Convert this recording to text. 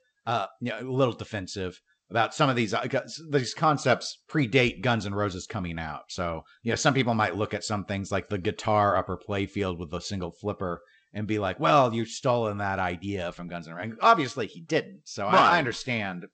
uh, you know, a little defensive about some of these uh, these concepts predate Guns and Roses coming out. So you know, some people might look at some things like the guitar upper playfield with a single flipper. And be like, "Well, you stole that idea from Guns and Rings." Obviously, he didn't. So I I understand.